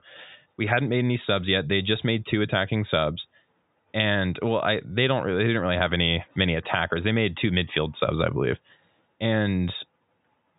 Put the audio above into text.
we hadn't made any subs yet. They just made two attacking subs, and well, I they don't really they didn't really have any many attackers. They made two midfield subs, I believe, and